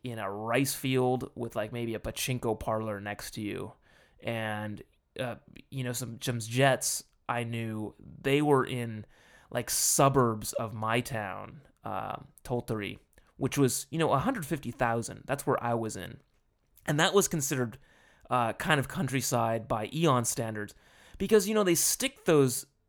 in a rice field with like maybe a pachinko parlor next to you. And, uh, you know, some Jim's Jets I knew, they were in like suburbs of my town, uh, Toltery, which was, you know, 150,000. That's where I was in. And that was considered. Uh, kind of countryside by Eon standards, because you know they stick those